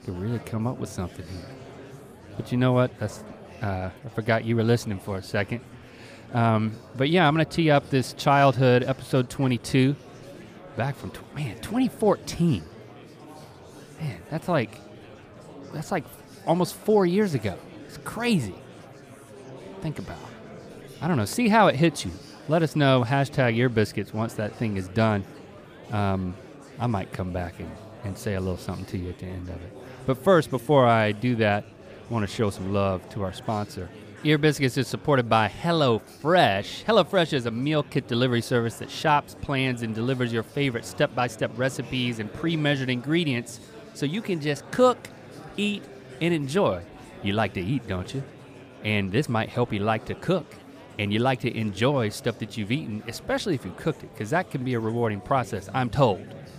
Could really come up with something here. But you know what? That's uh, I forgot you were listening for a second. Um, but yeah, I'm gonna tee up this childhood episode 22. Back from tw- man 2014, man. That's like that's like f- almost four years ago. It's crazy to think about. I don't know. See how it hits you. Let us know. Hashtag your biscuits. Once that thing is done, um, I might come back and and say a little something to you at the end of it. But first, before I do that, I want to show some love to our sponsor. Earbiscuits is supported by HelloFresh. HelloFresh is a meal kit delivery service that shops, plans, and delivers your favorite step-by-step recipes and pre-measured ingredients so you can just cook, eat, and enjoy. You like to eat, don't you? And this might help you like to cook and you like to enjoy stuff that you've eaten, especially if you cooked it, because that can be a rewarding process, I'm told.